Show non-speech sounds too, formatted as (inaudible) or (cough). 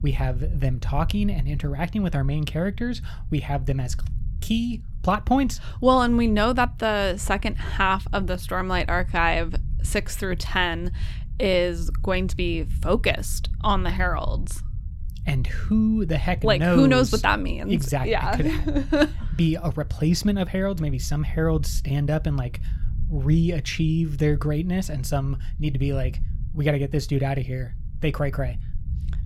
We have them talking and interacting with our main characters. We have them as key plot points. Well, and we know that the second half of the Stormlight Archive, six through 10, is going to be focused on the heralds, and who the heck like knows who knows what that means exactly? Yeah. (laughs) it could be a replacement of heralds. Maybe some heralds stand up and like re achieve their greatness, and some need to be like, we got to get this dude out of here. They cray cray.